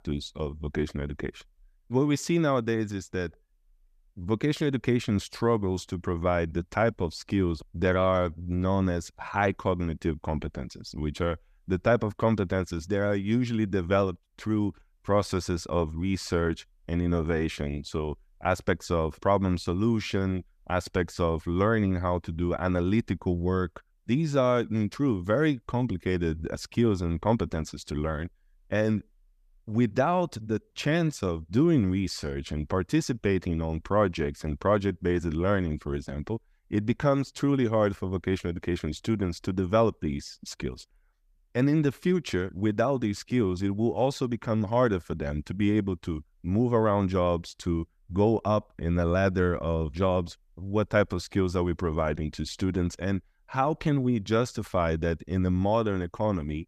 of vocational education. What we see nowadays is that vocational education struggles to provide the type of skills that are known as high cognitive competences, which are the type of competences that are usually developed through processes of research. And innovation, so aspects of problem solution, aspects of learning how to do analytical work. These are, in true, very complicated skills and competences to learn. And without the chance of doing research and participating on projects and project based learning, for example, it becomes truly hard for vocational education students to develop these skills and in the future without these skills it will also become harder for them to be able to move around jobs to go up in the ladder of jobs what type of skills are we providing to students and how can we justify that in a modern economy